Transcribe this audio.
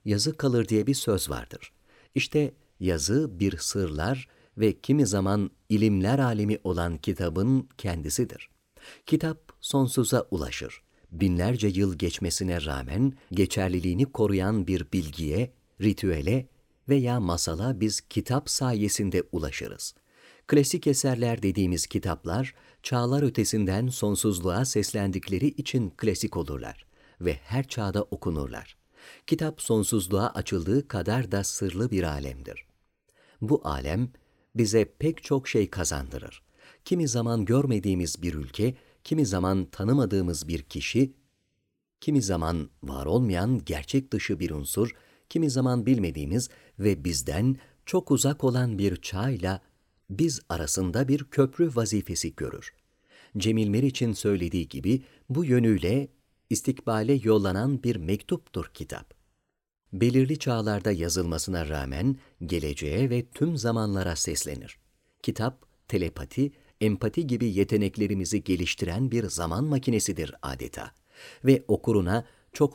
yazı kalır diye bir söz vardır. İşte Yazı bir sırlar ve kimi zaman ilimler alemi olan kitabın kendisidir. Kitap sonsuza ulaşır. Binlerce yıl geçmesine rağmen geçerliliğini koruyan bir bilgiye, ritüele veya masala biz kitap sayesinde ulaşırız. Klasik eserler dediğimiz kitaplar çağlar ötesinden sonsuzluğa seslendikleri için klasik olurlar ve her çağda okunurlar. Kitap sonsuzluğa açıldığı kadar da sırlı bir alemdir bu alem bize pek çok şey kazandırır. Kimi zaman görmediğimiz bir ülke, kimi zaman tanımadığımız bir kişi, kimi zaman var olmayan gerçek dışı bir unsur, kimi zaman bilmediğimiz ve bizden çok uzak olan bir çağla biz arasında bir köprü vazifesi görür. Cemil Meriç'in söylediği gibi bu yönüyle istikbale yollanan bir mektuptur kitap. Belirli çağlarda yazılmasına rağmen geleceğe ve tüm zamanlara seslenir. Kitap, telepati, empati gibi yeteneklerimizi geliştiren bir zaman makinesidir adeta ve okuruna